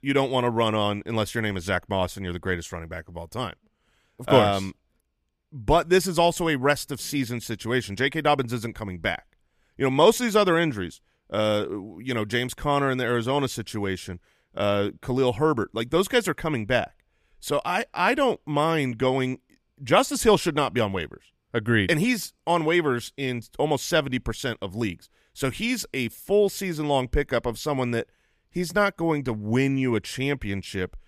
you don't want to run on unless your name is Zach Moss and you're the greatest running back of all time. Of course. Um, but this is also a rest of season situation. J.K. Dobbins isn't coming back. You know, most of these other injuries, uh, you know, James Conner in the Arizona situation, uh, Khalil Herbert, like those guys are coming back. So, I, I don't mind going, Justice Hill should not be on waivers. Agreed. And he's on waivers in almost 70% of leagues. So he's a full season long pickup of someone that he's not going to win you a championship